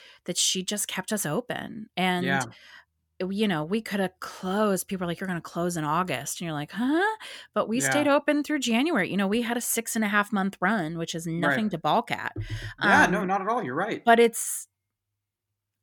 that she just kept us open, and yeah. you know we could have closed. People are like, "You're going to close in August," and you're like, "Huh?" But we yeah. stayed open through January. You know, we had a six and a half month run, which is nothing right. to balk at. Yeah, um, no, not at all. You're right. But it's